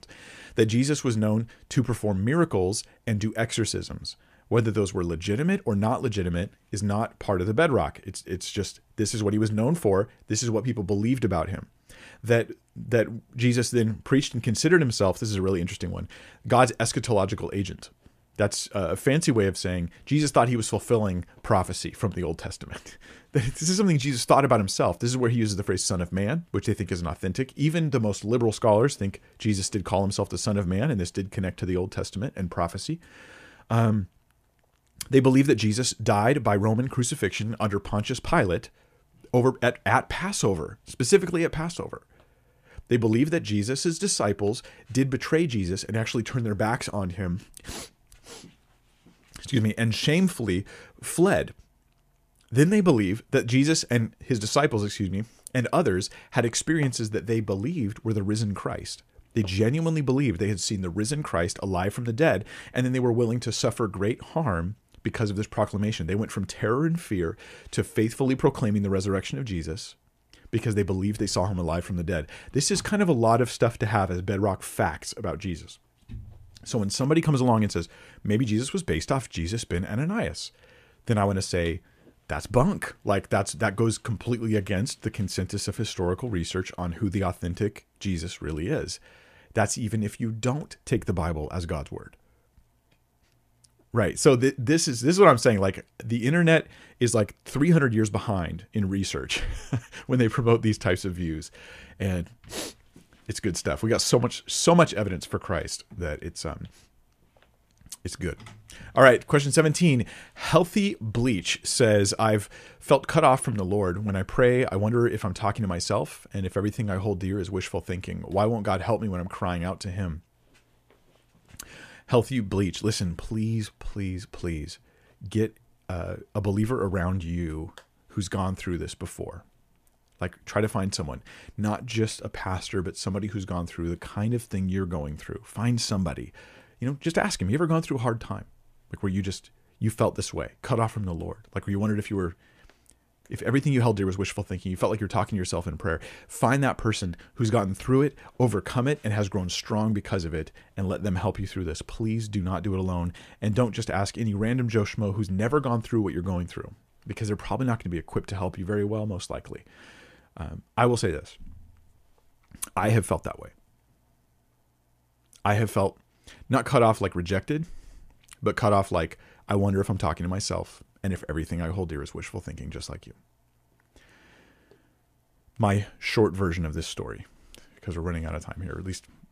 that jesus was known to perform miracles and do exorcisms whether those were legitimate or not legitimate is not part of the bedrock it's, it's just this is what he was known for this is what people believed about him that that jesus then preached and considered himself this is a really interesting one god's eschatological agent that's a fancy way of saying Jesus thought he was fulfilling prophecy from the Old Testament. this is something Jesus thought about himself. This is where he uses the phrase son of man, which they think is an authentic. Even the most liberal scholars think Jesus did call himself the son of man, and this did connect to the Old Testament and prophecy. Um, they believe that Jesus died by Roman crucifixion under Pontius Pilate over at, at Passover, specifically at Passover. They believe that Jesus' disciples did betray Jesus and actually turn their backs on him. Excuse me, and shamefully fled. Then they believe that Jesus and his disciples, excuse me, and others had experiences that they believed were the risen Christ. They genuinely believed they had seen the risen Christ alive from the dead, and then they were willing to suffer great harm because of this proclamation. They went from terror and fear to faithfully proclaiming the resurrection of Jesus because they believed they saw him alive from the dead. This is kind of a lot of stuff to have as bedrock facts about Jesus. So when somebody comes along and says, maybe Jesus was based off Jesus been Ananias, then I want to say that's bunk. Like that's, that goes completely against the consensus of historical research on who the authentic Jesus really is. That's even if you don't take the Bible as God's word. Right. So th- this is, this is what I'm saying. Like the internet is like 300 years behind in research when they promote these types of views. And... It's good stuff. We got so much, so much evidence for Christ that it's um, it's good. All right, question seventeen. Healthy bleach says, "I've felt cut off from the Lord when I pray. I wonder if I'm talking to myself and if everything I hold dear is wishful thinking. Why won't God help me when I'm crying out to Him?" Healthy bleach, listen, please, please, please, get uh, a believer around you who's gone through this before. Like try to find someone, not just a pastor, but somebody who's gone through the kind of thing you're going through. Find somebody, you know. Just ask him. You ever gone through a hard time, like where you just you felt this way, cut off from the Lord, like where you wondered if you were, if everything you held dear was wishful thinking. You felt like you're talking to yourself in prayer. Find that person who's gotten through it, overcome it, and has grown strong because of it, and let them help you through this. Please do not do it alone, and don't just ask any random Joe Schmo who's never gone through what you're going through, because they're probably not going to be equipped to help you very well, most likely. Um, I will say this. I have felt that way. I have felt not cut off like rejected, but cut off like I wonder if I'm talking to myself and if everything I hold dear is wishful thinking, just like you. My short version of this story, because we're running out of time here, at least